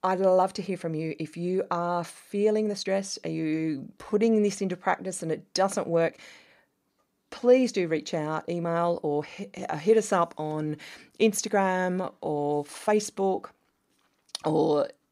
I'd love to hear from you. If you are feeling the stress, are you putting this into practice and it doesn't work? Please do reach out, email, or hit us up on Instagram or Facebook or